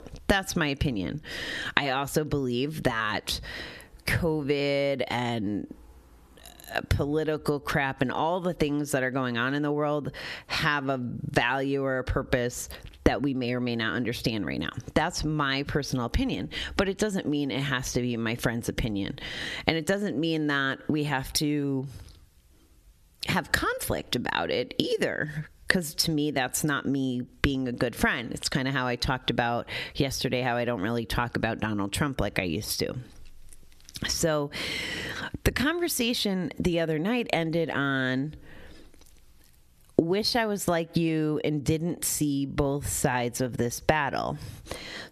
that's my opinion I also believe that COVID and political crap and all the things that are going on in the world have a value or a purpose that we may or may not understand right now. That's my personal opinion, but it doesn't mean it has to be my friend's opinion. And it doesn't mean that we have to have conflict about it either. Because to me, that's not me being a good friend. It's kind of how I talked about yesterday how I don't really talk about Donald Trump like I used to. So the conversation the other night ended on wish I was like you and didn't see both sides of this battle.